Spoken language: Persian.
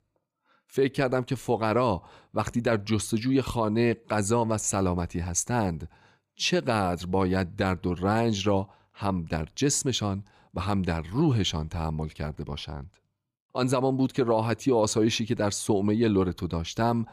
فکر کردم که فقرا وقتی در جستجوی خانه غذا و سلامتی هستند چقدر باید درد و رنج را هم در جسمشان و هم در روحشان تحمل کرده باشند آن زمان بود که راحتی و آسایشی که در صومعه لورتو داشتم